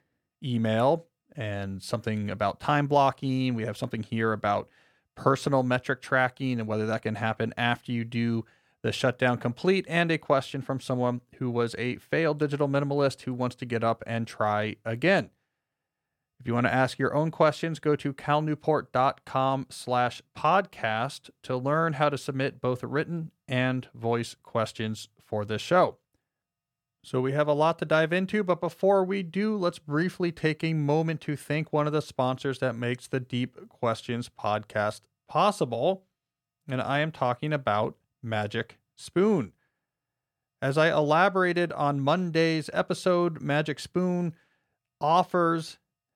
email and something about time blocking. We have something here about personal metric tracking and whether that can happen after you do the shutdown complete. And a question from someone who was a failed digital minimalist who wants to get up and try again. If you want to ask your own questions, go to calnewport.com slash podcast to learn how to submit both written and voice questions for this show. So we have a lot to dive into, but before we do, let's briefly take a moment to thank one of the sponsors that makes the Deep Questions podcast possible. And I am talking about Magic Spoon. As I elaborated on Monday's episode, Magic Spoon offers